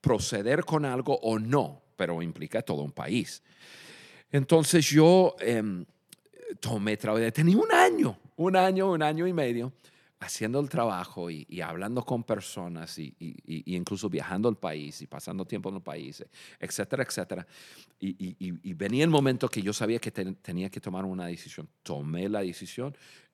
proceder con algo o no pero implica todo un país entonces yo eh, tomé, tenía un año, un año, un año y medio haciendo el trabajo y, y hablando con personas y, y, y incluso viajando al país y pasando tiempo en los países, etcétera, etcétera. Y, y, y, y venía el momento que yo sabía que ten, tenía que tomar una decisión. Tomé la decisión